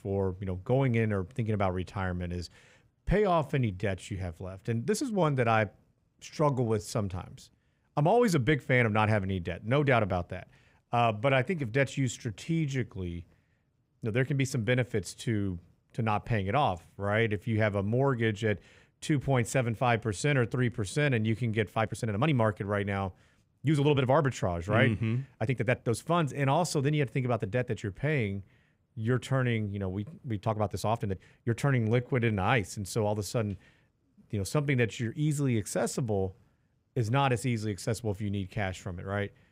you know going in or thinking about retirement is pay off any debts you have left. And this is one that I struggle with sometimes. I'm always a big fan of not having any debt, no doubt about that. Uh, but I think if debts used strategically so there can be some benefits to, to not paying it off right if you have a mortgage at 2.75% or 3% and you can get 5% in a money market right now use a little bit of arbitrage right mm-hmm. i think that, that those funds and also then you have to think about the debt that you're paying you're turning you know we, we talk about this often that you're turning liquid into ice and so all of a sudden you know something that you're easily accessible is not as easily accessible if you need cash from it right